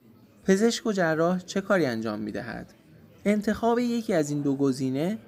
پزشک و جراح چه کاری انجام می دهد؟ انتخاب یکی از این دو گزینه